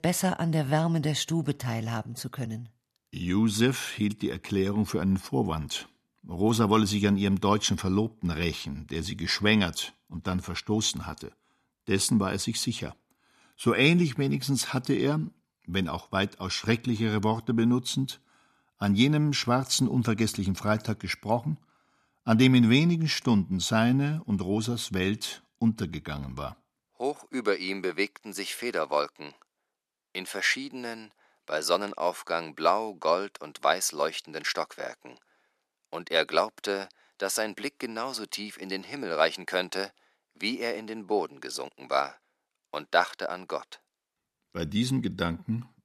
besser an der Wärme der Stube teilhaben zu können. Josef hielt die Erklärung für einen Vorwand. Rosa wolle sich an ihrem deutschen Verlobten rächen, der sie geschwängert, und dann verstoßen hatte, dessen war er sich sicher. So ähnlich wenigstens hatte er, wenn auch weitaus schrecklichere Worte benutzend, an jenem schwarzen unvergesslichen Freitag gesprochen, an dem in wenigen Stunden seine und Rosas Welt untergegangen war. Hoch über ihm bewegten sich Federwolken, in verschiedenen, bei Sonnenaufgang blau, gold und weiß leuchtenden Stockwerken, und er glaubte, dass sein Blick genauso tief in den Himmel reichen könnte, wie er in den Boden gesunken war, und dachte an Gott. Bei diesem Gedanken